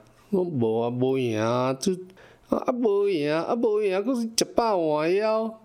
？啊？我无啊，无赢啊，就啊啊无赢啊，无赢，佫是食饱换枵